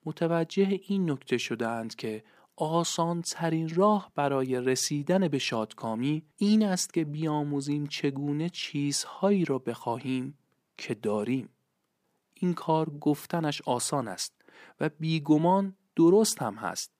متوجه این نکته شده اند که آسان ترین راه برای رسیدن به شادکامی این است که بیاموزیم چگونه چیزهایی را بخواهیم که داریم. این کار گفتنش آسان است و بیگمان درست هم هست